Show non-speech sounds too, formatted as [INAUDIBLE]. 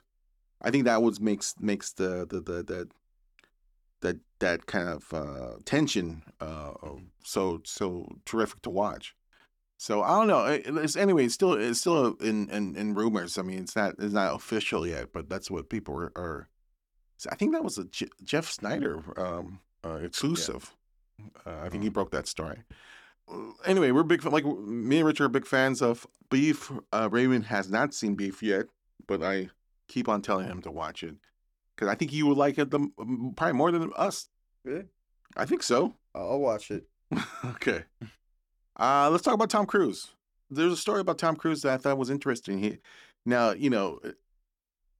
i think that was makes makes the, the the the that that kind of uh tension uh so so terrific to watch so i don't know it's anyway it's still it's still in, in in rumors i mean it's not it's not official yet but that's what people are, are. So i think that was a J- jeff snyder um uh, exclusive yeah. Uh, I think mm. he broke that story. Anyway, we're big like me and Richard are big fans of Beef. Uh, Raymond has not seen Beef yet, but I keep on telling him to watch it because I think he would like it the, probably more than us. I think so. I'll watch it. [LAUGHS] okay. Uh let's talk about Tom Cruise. There's a story about Tom Cruise that I thought was interesting. He now, you know,